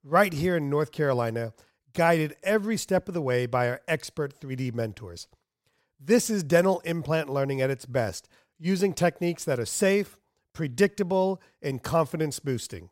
right here in north carolina guided every step of the way by our expert 3d mentors this is dental implant learning at its best using techniques that are safe Predictable and confidence boosting.